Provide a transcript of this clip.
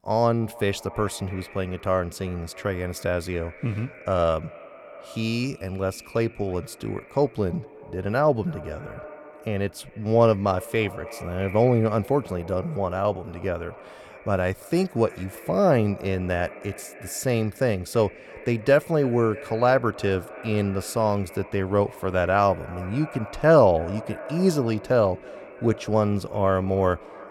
on Fish, the person who's playing guitar and singing is Trey Anastasio. Mm-hmm. Um, he and Les Claypool and Stuart Copeland did an album together, and it's one of my favorites. And I've only, unfortunately, done one album together. But I think what you find in that, it's the same thing. So they definitely were collaborative in the songs that they wrote for that album. And you can tell, you can easily tell which ones are more